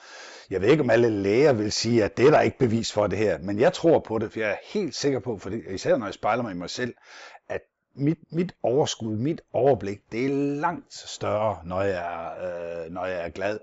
Jeg ved ikke, om alle læger vil sige, at det er der ikke bevis for det her, men jeg tror på det, for jeg er helt sikker på, for især når jeg spejler mig i mig selv, mit, mit overskud, mit overblik, det er langt større, når jeg er, øh, når jeg er glad,